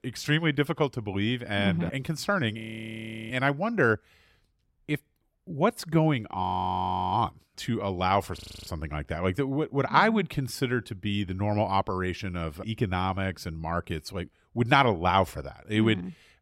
extremely difficult to believe and mm-hmm. and concerning and I wonder. What's going on to allow for something like that? Like the, what what mm-hmm. I would consider to be the normal operation of economics and markets, like would not allow for that. It mm-hmm. would